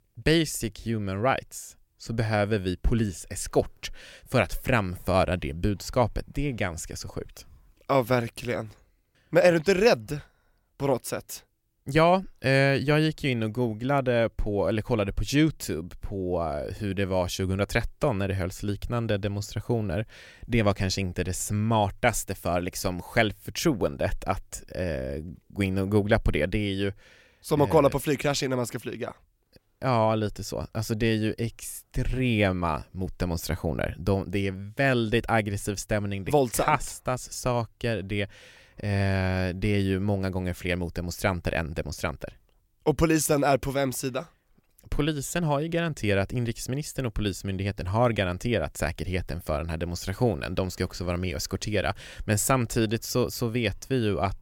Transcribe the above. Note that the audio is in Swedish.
basic human rights, så behöver vi poliseskort för att framföra det budskapet, det är ganska så sjukt Ja verkligen, men är du inte rädd på något sätt? Ja, eh, jag gick ju in och googlade på, eller kollade på youtube på hur det var 2013 när det hölls liknande demonstrationer det var kanske inte det smartaste för liksom självförtroendet att eh, gå in och googla på det, det är ju Som att eh, kolla på flygkrascher innan man ska flyga? Ja lite så. Alltså det är ju extrema motdemonstrationer. De, det är väldigt aggressiv stämning, det Våldsatt. kastas saker, det, eh, det är ju många gånger fler motdemonstranter än demonstranter. Och polisen är på vem sida? Polisen har ju garanterat, inrikesministern och polismyndigheten har garanterat säkerheten för den här demonstrationen. De ska också vara med och eskortera. Men samtidigt så, så vet vi ju